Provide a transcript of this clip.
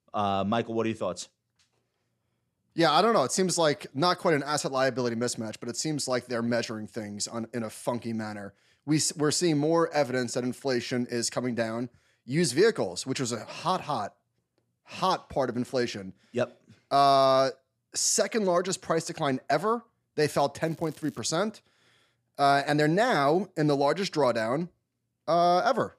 Uh, Michael, what are your thoughts? Yeah, I don't know. It seems like not quite an asset liability mismatch, but it seems like they're measuring things on, in a funky manner. We, we're seeing more evidence that inflation is coming down. Used vehicles, which was a hot, hot, hot part of inflation. Yep. Uh, second largest price decline ever. They fell 10.3%. Uh, and they're now in the largest drawdown uh, ever,